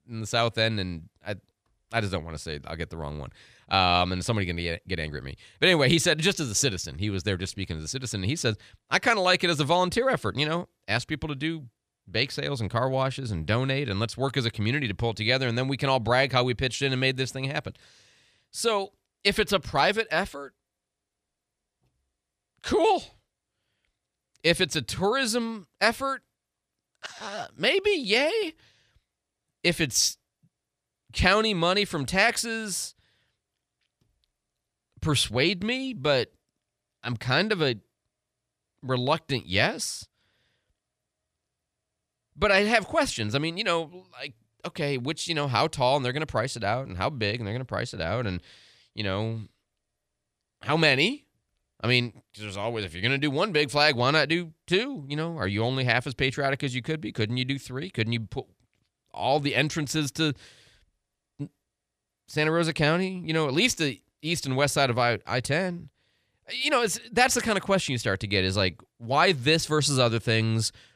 in the South End and I, I just don't want to say I'll get the wrong one. Um, and somebody going to get angry at me. But anyway, he said, just as a citizen, he was there just speaking as a citizen. And he says, I kind of like it as a volunteer effort. You know, ask people to do bake sales and car washes and donate. And let's work as a community to pull it together. And then we can all brag how we pitched in and made this thing happen. So if it's a private effort, cool. If it's a tourism effort, uh, maybe yay. If it's. County money from taxes persuade me, but I'm kind of a reluctant yes. But I have questions. I mean, you know, like, okay, which, you know, how tall and they're gonna price it out, and how big and they're gonna price it out, and you know, how many? I mean, because there's always if you're gonna do one big flag, why not do two? You know, are you only half as patriotic as you could be? Couldn't you do three? Couldn't you put all the entrances to santa rosa county you know at least the east and west side of i-10 I- you know it's that's the kind of question you start to get is like why this versus other things